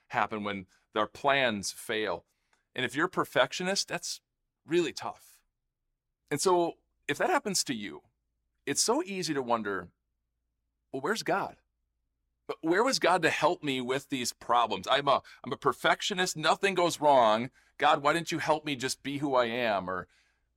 happen, when our plans fail, and if you're a perfectionist, that's really tough. And so if that happens to you, it's so easy to wonder, well, where's God? Where was God to help me with these problems? I'm a I'm a perfectionist, nothing goes wrong. God, why didn't you help me just be who I am? Or